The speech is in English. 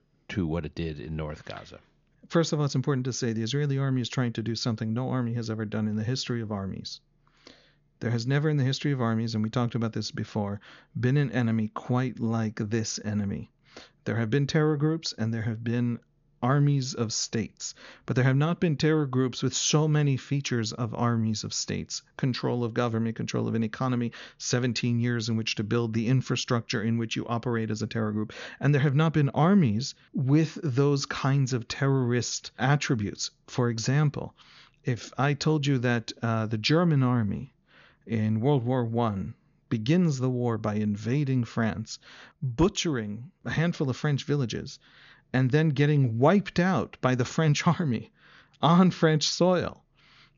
to what it did in North Gaza? First of all, it's important to say the Israeli army is trying to do something no army has ever done in the history of armies. There has never in the history of armies, and we talked about this before, been an enemy quite like this enemy. There have been terror groups and there have been armies of states but there have not been terror groups with so many features of armies of states control of government control of an economy 17 years in which to build the infrastructure in which you operate as a terror group and there have not been armies with those kinds of terrorist attributes for example if i told you that uh, the german army in world war 1 begins the war by invading france butchering a handful of french villages And then getting wiped out by the French army on French soil.